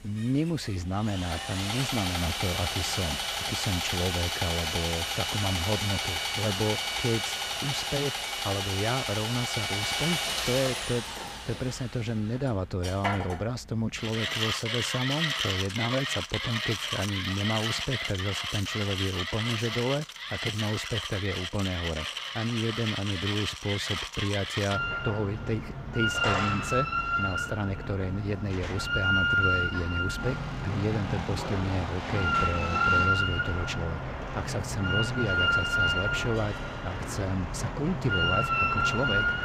nemusí znamenať, ani neznamená to, aký som, aký som človek alebo akú mám hodnotu. Lebo keď úspech alebo ja rovná sa úspech, to je... To je to je presne to, že nedáva to reálny obraz tomu človeku o sebe samom, to je jedna vec a potom, keď ani nemá úspech, tak zase ten človek je úplne že dole a keď má úspech, tak je úplne hore. Ani jeden, ani druhý spôsob prijatia toho, tej, tej mince na strane, ktorej jednej je úspech a na druhej je neúspech. Ani jeden ten postoj nie je OK pre, pre, rozvoj toho človeka. Ak sa chcem rozvíjať, ak sa chcem zlepšovať, ak chcem sa kultivovať ako človek,